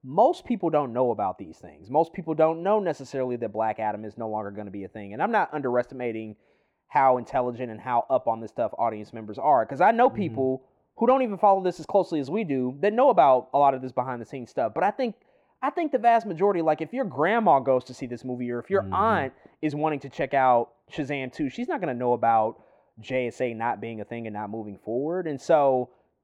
Most people don't know about these things. Most people don't know necessarily that Black Adam is no longer going to be a thing. And I'm not underestimating how intelligent and how up on this stuff audience members are, because I know people. Mm-hmm who don't even follow this as closely as we do that know about a lot of this behind the scenes stuff but i think i think the vast majority like if your grandma goes to see this movie or if your mm-hmm. aunt is wanting to check out shazam 2 she's not going to know about jsa not being a thing and not moving forward and so